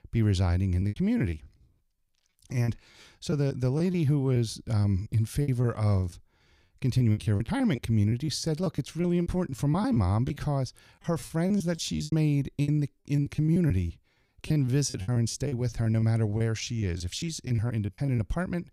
be residing in the community. And so the the lady who was um, in favor of Continuing care retirement community said look it's really important for my mom because her friends that she's made in the, in the community Can visit her and stay with her no matter where she is if she's in her independent apartment